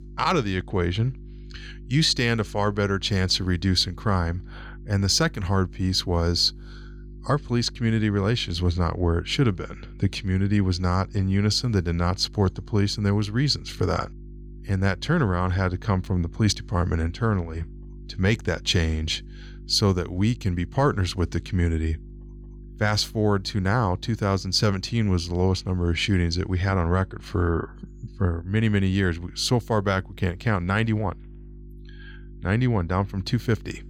out of the equation. You stand a far better chance of reducing crime. And the second hard piece was our police community relations was not where it should have been. The community was not in unison. They did not support the police, and there was reasons for that. And that turnaround had to come from the police department internally to make that change, so that we can be partners with the community. Fast forward to now, 2017 was the lowest number of shootings that we had on record for for many many years. So far back, we can't count 91. Ninety-one down from two